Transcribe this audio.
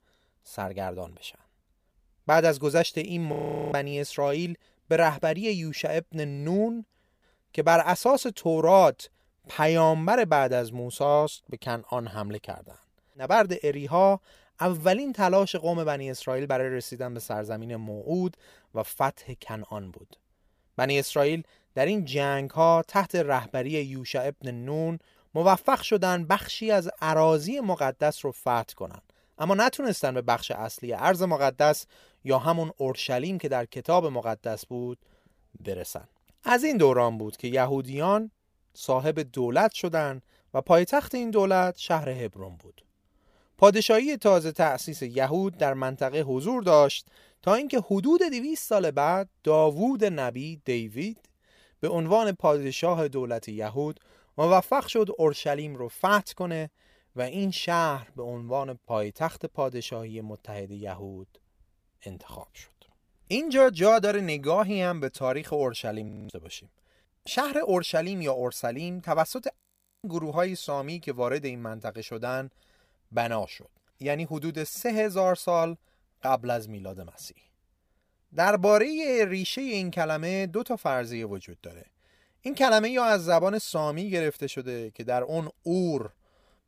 سرگردان بشن بعد از گذشت این مدت بنی اسرائیل به رهبری یوشع ابن نون که بر اساس تورات پیامبر بعد از موساست به کنعان حمله کردند. نبرد اریها اولین تلاش قوم بنی اسرائیل برای رسیدن به سرزمین موعود و فتح کنعان بود بنی اسرائیل در این جنگ ها تحت رهبری یوشع ابن نون موفق شدن بخشی از عراضی مقدس را فتح کنند. اما نتونستن به بخش اصلی عرض مقدس یا همون اورشلیم که در کتاب مقدس بود برسند. از این دوران بود که یهودیان صاحب دولت شدند و پایتخت این دولت شهر هبرون بود پادشاهی تازه تأسیس یهود در منطقه حضور داشت تا اینکه حدود دویست سال بعد داوود نبی دیوید به عنوان پادشاه دولت یهود موفق شد اورشلیم رو فتح کنه و این شهر به عنوان پایتخت پادشاهی متحد یهود انتخاب شد. اینجا جا داره نگاهی هم به تاریخ اورشلیم داشته باشیم. شهر اورشلیم یا اورسلیم توسط اولین گروه های سامی که وارد این منطقه شدند بنا شد یعنی حدود سه هزار سال قبل از میلاد مسیح درباره ریشه این کلمه دو تا فرضیه وجود داره این کلمه یا از زبان سامی گرفته شده که در اون اور